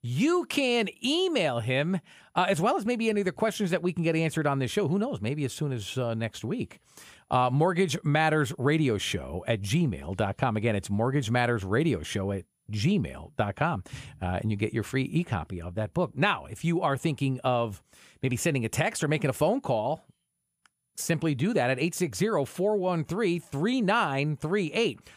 you can email him uh, as well as maybe any other questions that we can get answered on this show who knows maybe as soon as uh, next week uh, mortgage matters radio show at gmail.com again it's mortgage matters radio show at gmail.com uh, and you get your free e-copy of that book now if you are thinking of maybe sending a text or making a phone call simply do that at